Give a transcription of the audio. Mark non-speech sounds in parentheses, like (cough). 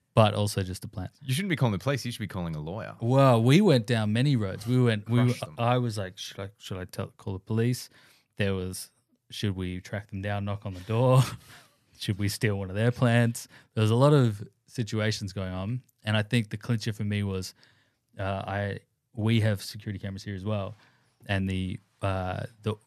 But also just the plants. You shouldn't be calling the police. You should be calling a lawyer. Well, we went down many roads. We went. We, I was like, should I, should I tell, call the police? There was, should we track them down? Knock on the door? (laughs) should we steal one of their plants? There was a lot of situations going on, and I think the clincher for me was, uh, I we have security cameras here as well, and the uh, the